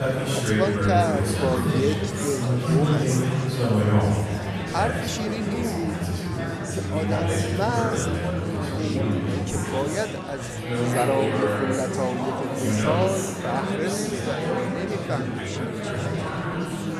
که نتوان کرد با یک دل دو مستی حرف شیرین این بود که آدم مست اون گونه که باید از زرایف و لطایف وسال بهره نمیبره نمیفهمه چی به چی شد